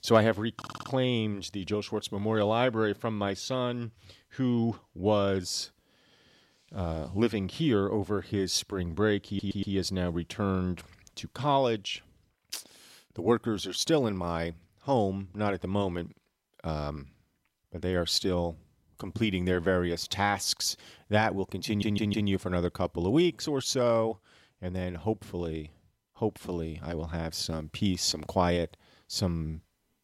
So I have reclaimed the Joe Schwartz Memorial Library from my son, who was... Uh, living here over his spring break. He has now returned to college. The workers are still in my home, not at the moment, um, but they are still completing their various tasks. That will continue for another couple of weeks or so, and then hopefully, hopefully, I will have some peace, some quiet, some